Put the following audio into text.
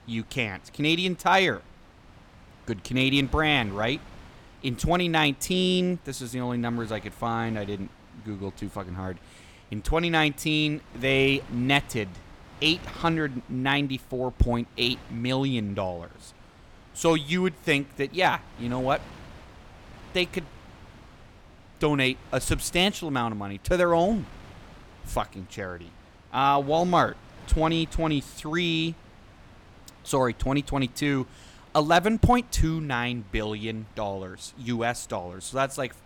you can't. Canadian Tire, good Canadian brand, right? In 2019, this is the only numbers I could find. I didn't Google too fucking hard. In 2019, they netted $894.8 million. So you would think that, yeah, you know what? They could donate a substantial amount of money to their own fucking charity uh, walmart 2023 sorry 2022 11.29 billion dollars us dollars so that's like